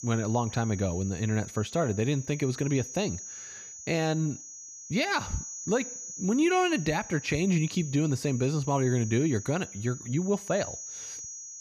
when a long time ago when the internet first started they didn't think it was going to be a thing and yeah like when you don't adapt or change and you keep doing the same business model you're going to do you're going to you're, you will fail